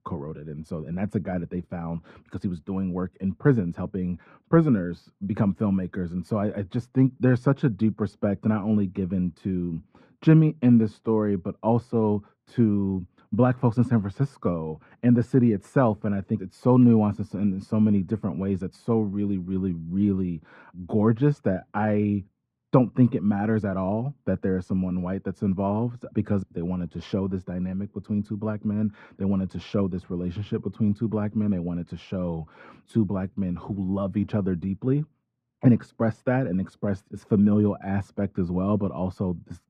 co-wrote it and so and that's a guy that they found because he was doing work in prisons helping prisoners become filmmakers and so i, I just think there's such a deep respect not only given to jimmy in this story but also to black folks in san francisco and the city itself and i think it's so nuanced in so many different ways that's so Really, really, really gorgeous that I don't think it matters at all that there is someone white that's involved because they wanted to show this dynamic between two black men. They wanted to show this relationship between two black men. They wanted to show two black men who love each other deeply. And express that and express this familial aspect as well, but also this,